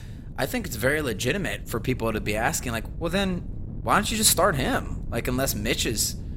I think it's very legitimate for people to be asking, like, well, then why don't you just start him? Like, unless Mitch is